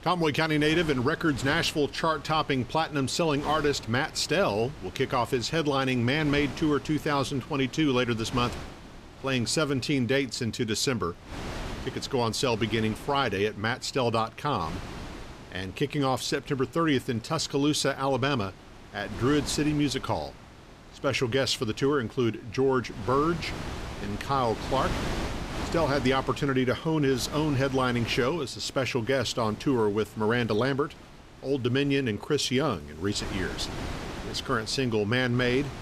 Conway County native and records Nashville chart topping platinum selling artist Matt Stell will kick off his headlining Man Made Tour 2022 later this month, playing 17 dates into December. Tickets go on sale beginning Friday at MattStell.com and kicking off September 30th in Tuscaloosa, Alabama at Druid City Music Hall. Special guests for the tour include George Burge and Kyle Clark. Stell had the opportunity to hone his own headlining show as a special guest on tour with Miranda Lambert, Old Dominion, and Chris Young in recent years. His current single, Man Made,